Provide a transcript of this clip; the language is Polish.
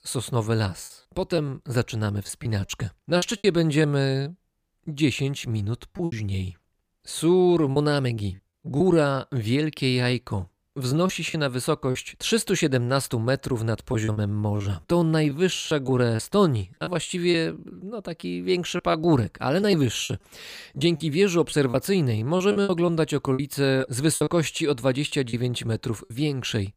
sosnowy las. Potem zaczynamy wspinaczkę. Na szczycie będziemy 10 minut później. Sur Monamegi. Góra Wielkie Jajko. Wznosi się na wysokość 317 metrów nad poziomem morza. To najwyższa góra Estonii, a właściwie no taki większy pagórek, ale najwyższy. Dzięki wieży obserwacyjnej możemy oglądać okolice z wysokości o 29 metrów większej.